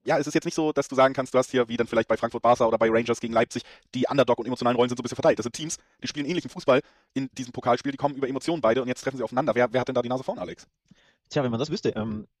ja, es ist jetzt nicht so, dass du sagen kannst, du hast hier wie dann vielleicht bei Frankfurt Barça oder bei Rangers gegen Leipzig die Underdog und emotionalen Rollen sind so ein bisschen verteilt. Das sind Teams, die spielen ähnlichen Fußball in diesem Pokalspiel, die kommen über Emotionen beide und jetzt treffen sie aufeinander. Wer wer hat denn da die Nase vorn, Alex? Tja, wenn man das wüsste, ähm,